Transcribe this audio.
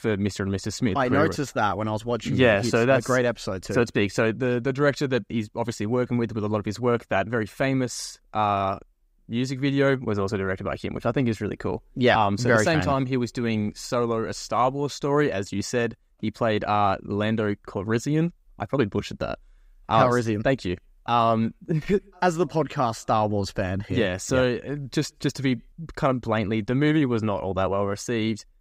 Mister and Mrs. Smith. I pre- noticed that when I was watching. Yeah, the hits, so that's a great episode too. So it's big. So the the director that he's obviously working with with a lot of his work that very famous. Uh, Music video was also directed by him, which I think is really cool. Yeah. Um, so very at the same funny. time, he was doing solo a Star Wars story, as you said. He played uh, Lando Calrissian. I probably butchered that. Calrissian. Uh, thank you. Um, as the podcast Star Wars fan, here. yeah. So yeah. just just to be kind of bluntly, the movie was not all that well received.